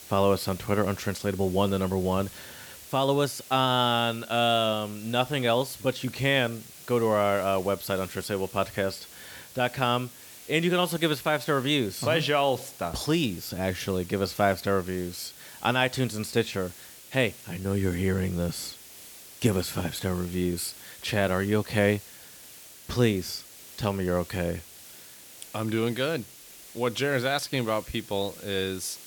Follow us on Twitter, Untranslatable One, the number one. Follow us on um, nothing else, but you can go to our uh, website, UntranslatablePodcast.com. And you can also give us five star reviews. Uh-huh. Please, actually, give us five star reviews on iTunes and Stitcher. Hey, I know you're hearing this. Give us five star reviews. Chad, are you okay? Please tell me you're okay. I'm doing good. What Jared's asking about people is